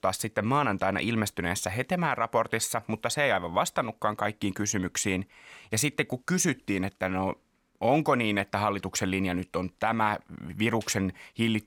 sitten maanantaina ilmestyneessä Hetemään raportissa, mutta se ei aivan vastannutkaan kaikkiin kysymyksiin. Ja sitten kun kysyttiin, että no, onko niin, että hallituksen linja nyt on tämä viruksen